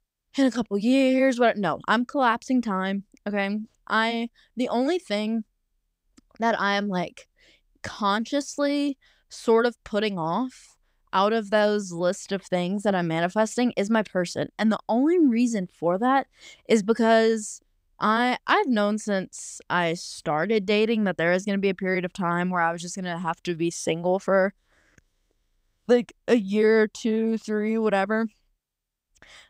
in a couple years. What? No, I'm collapsing time. Okay, I the only thing that I am like consciously sort of putting off out of those list of things that I'm manifesting is my person, and the only reason for that is because I I've known since I started dating that there is going to be a period of time where I was just going to have to be single for like a year, two, three, whatever.